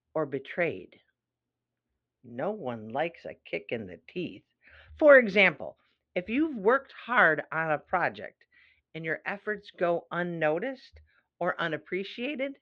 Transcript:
or betrayed. No one likes a kick in the teeth. For example, if you've worked hard on a project and your efforts go unnoticed or unappreciated,